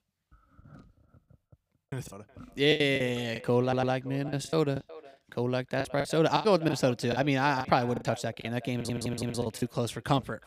Minnesota. Yeah, cold like Minnesota. Cold like that's Soda. I'll go with Minnesota too. I mean, I, I probably wouldn't touch that game. That game is a little too close for comfort